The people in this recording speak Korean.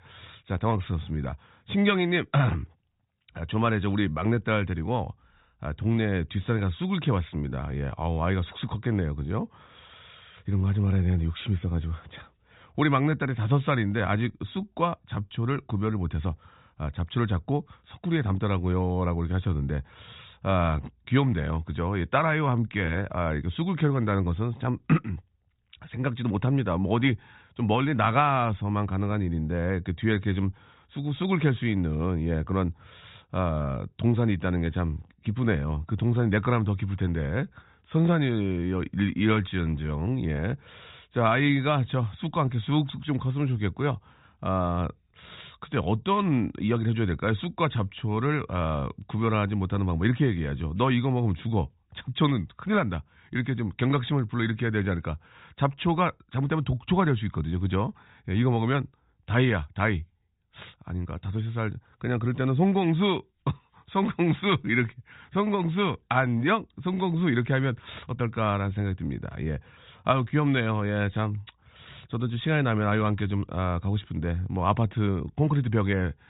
자, 당황스럽습니다. 신경이님, 주말에 저 우리 막내딸 데리고, 동네 뒷산에 가서 쑥을 캐왔습니다. 예, 네. 어우, 아, 아이가 쑥쑥 컸겠네요 그죠? 이런 거 하지 말아야 되는데, 욕심이 있어가지고, 참. 우리 막내딸이 다섯 살인데, 아직 쑥과 잡초를 구별을 못해서, 아, 잡초를 잡고 석구리에 담더라고요, 라고 이렇게 하셨는데, 아, 귀엽네요. 그죠? 딸 아이와 함께, 아, 이거 쑥을 캐러 간다는 것은 참. 생각지도 못합니다. 뭐, 어디, 좀 멀리 나가서만 가능한 일인데, 그 뒤에 이렇게 좀, 쑥, 쑥을 캘수 있는, 예, 그런, 아, 동산이 있다는 게 참, 기쁘네요. 그 동산이 내 거라면 더 기쁠 텐데, 선산이, 이열지연정, 예. 자, 아이가 저, 쑥과 함께 쑥쑥 좀 컸으면 좋겠고요. 아, 그때 어떤 이야기를 해줘야 될까요? 쑥과 잡초를, 아, 구별하지 못하는 방법, 이렇게 얘기해야죠. 너 이거 먹으면 죽어. 잡초는 큰일 난다. 이렇게 좀 경각심을 불러 이렇게 해야 되지 않을까. 잡초가 잘못되면 독초가 될수 있거든요. 그죠? 예, 이거 먹으면 다이야 다이 아닌가. 다섯 살 그냥 그럴 때는 송공수, 송공수 이렇게 송공수 안녕 송공수 이렇게 하면 어떨까라는 생각이 듭니다. 예, 아유 귀엽네요. 예, 참 저도 좀 시간이 나면 아이와 함께 좀 아, 가고 싶은데 뭐 아파트 콘크리트 벽에.